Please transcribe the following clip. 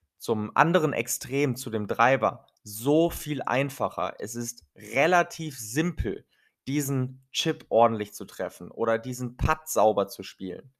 zum anderen Extrem zu dem Treiber so viel einfacher. Es ist relativ simpel, diesen Chip ordentlich zu treffen oder diesen Putt sauber zu spielen.